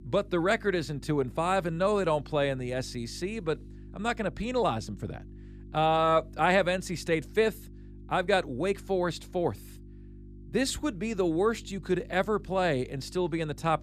But the record isn't two and five. And no, they don't play in the SEC, but I'm not going to penalize them for that. Uh, I have NC State fifth. I've got Wake Forest fourth. This would be the worst you could ever play and still be in the top